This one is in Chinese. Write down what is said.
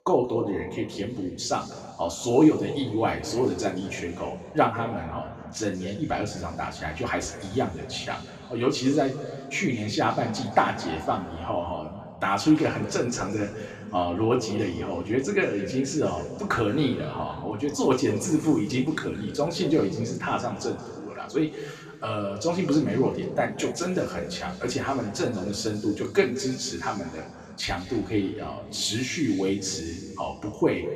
够多的人可以填补上。哦，所有的意外，所有的战力缺口，让他们哈整年一百二十场打下来，就还是一样的强哦。尤其是在去年下半季大解放以后哈，打出一个很正常的啊逻辑了以后，我觉得这个已经是哦不可逆了哈。我觉得作茧自缚已经不可逆，中信就已经是踏上正途了啦。所以，呃，中信不是没弱点，但就真的很强，而且他们的阵容的深度就更支持他们的强度，可以啊持续维持好不会。